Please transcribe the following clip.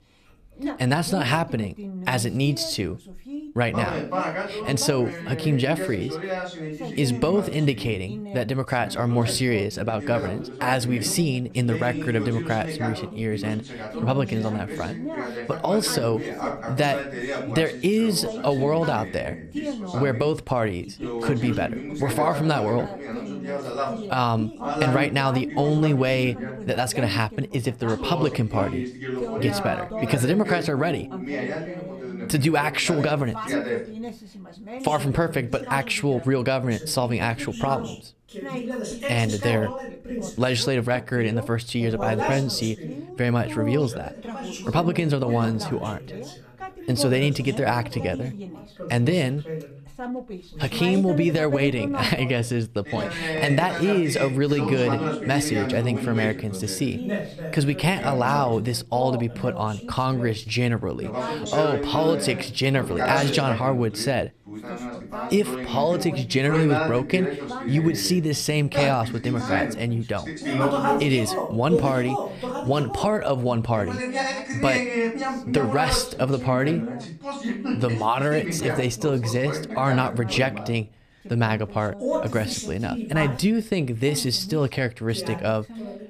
And that's not happening as it needs to right now. And so, Hakeem Jeffries. Is both indicating that Democrats are more serious about governance, as we've seen in the record of Democrats in recent years and Republicans on that front, but also that there is a world out there where both parties could be better. We're far from that world. Um, and right now, the only way that that's going to happen is if the Republican Party gets better, because the Democrats are ready to do actual governance. Far from perfect, but actual real government solving actual problems. And their legislative record in the first two years of Biden's presidency very much reveals that Republicans are the ones who aren't. And so they need to get their act together. And then Hakeem will be there waiting, I guess is the point. And that is a really good message, I think, for Americans to see. Because we can't allow this all to be put on Congress generally. Oh, politics generally. As John Harwood said, if politics generally was broken, you would see this same chaos with Democrats, and you don't. It is one party, one part of one party, but the rest of the party, the moderates, if they still exist, are not rejecting the MAGA part aggressively enough. And I do think this is still a characteristic of